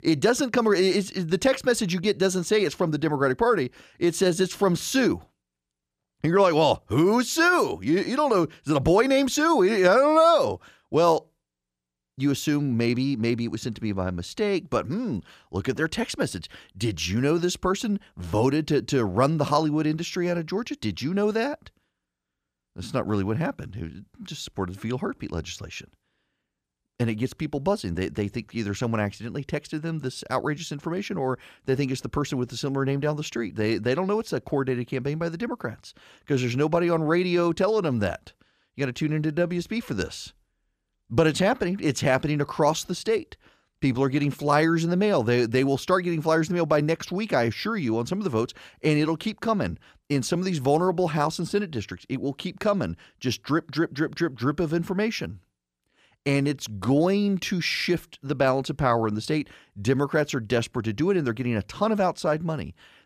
it doesn't come it's, it's, the text message you get doesn't say it's from the democratic party it says it's from sue and you're like well who's sue you, you don't know is it a boy named sue i don't know well you assume maybe, maybe it was sent to me by mistake, but hmm, look at their text message. Did you know this person voted to, to run the Hollywood industry out of Georgia? Did you know that? That's not really what happened. Who just supported the Feel Heartbeat legislation. And it gets people buzzing. They, they think either someone accidentally texted them this outrageous information or they think it's the person with the similar name down the street. They, they don't know it's a coordinated campaign by the Democrats because there's nobody on radio telling them that. You gotta tune into WSB for this. But it's happening. It's happening across the state. People are getting flyers in the mail. They, they will start getting flyers in the mail by next week, I assure you, on some of the votes. And it'll keep coming in some of these vulnerable House and Senate districts. It will keep coming. Just drip, drip, drip, drip, drip of information. And it's going to shift the balance of power in the state. Democrats are desperate to do it, and they're getting a ton of outside money.